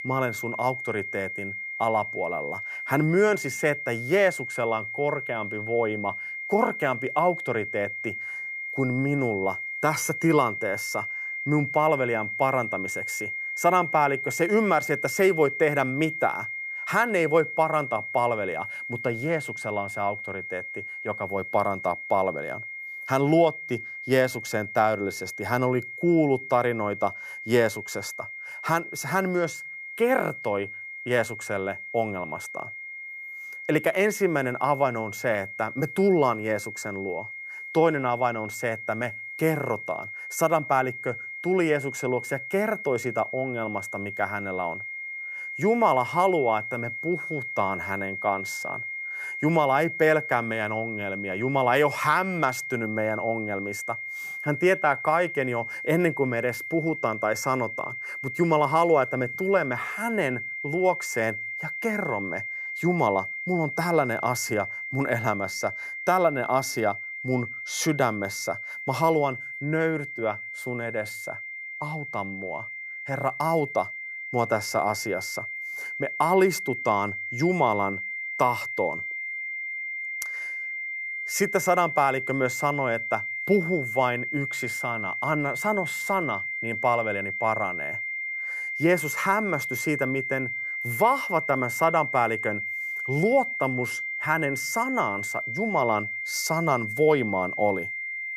mä olen sun auktoriteetin alapuolella. Hän myönsi se, että Jeesuksella on korkeampi voima, korkeampi auktoriteetti kuin minulla tässä tilanteessa minun palvelijan parantamiseksi. Sananpäällikkö, se ymmärsi, että se ei voi tehdä mitään. Hän ei voi parantaa palvelijaa, mutta Jeesuksella on se auktoriteetti, joka voi parantaa palvelijan. Hän luotti Jeesukseen täydellisesti. Hän oli kuullut tarinoita Jeesuksesta. Hän, hän myös kertoi Jeesukselle ongelmastaan. Eli ensimmäinen avain on se, että me tullaan Jeesuksen luo. Toinen avain on se, että me kerrotaan. Sadan päällikkö tuli Jeesuksen luoksi ja kertoi sitä ongelmasta, mikä hänellä on. Jumala haluaa, että me puhutaan hänen kanssaan. Jumala ei pelkää meidän ongelmia. Jumala ei ole hämmästynyt meidän ongelmista. Hän tietää kaiken jo ennen kuin me edes puhutaan tai sanotaan. Mutta Jumala haluaa, että me tulemme hänen luokseen ja kerromme. Jumala, mulla on tällainen asia mun elämässä. Tällainen asia mun sydämessä. Mä haluan nöyrtyä sun edessä. Auta mua. Herra, auta mua tässä asiassa. Me alistutaan Jumalan tahtoon. Sitten sadan päällikkö myös sanoi, että puhu vain yksi sana. Anna, sano sana, niin palvelijani paranee. Jeesus hämmästyi siitä, miten vahva tämän sadan päällikön luottamus hänen sanaansa, Jumalan sanan voimaan oli.